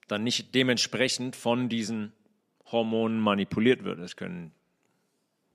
dann nicht dementsprechend von diesen Hormonen manipuliert wird. Das können